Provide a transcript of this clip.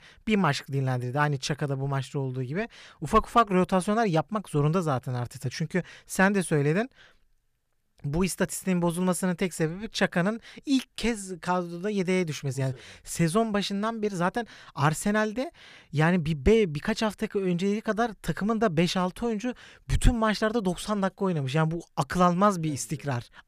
bir maç dinlendirdi. Aynı çakada bu maçta olduğu gibi. Ufak ufak rotasyonlar yapmak zorunda zaten artık, çünkü sen de söyledin bu istatistiğin bozulmasının tek sebebi Çaka'nın ilk kez kadroda yedeye düşmesi. Yani sezon başından beri zaten Arsenal'de yani bir be birkaç hafta önceliği kadar takımında 5-6 oyuncu bütün maçlarda 90 dakika oynamış. Yani bu akıl almaz bir istikrar.